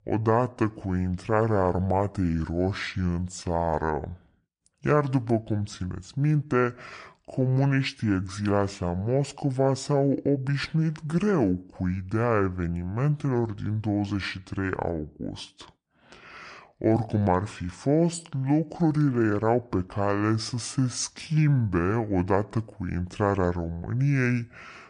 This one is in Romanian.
odată cu intrarea armatei roșii în țară. Iar după cum țineți minte, comuniștii exilați la Moscova s-au obișnuit greu cu ideea evenimentelor din 23 august. Oricum ar fi fost, lucrurile erau pe cale să se schimbe odată cu intrarea României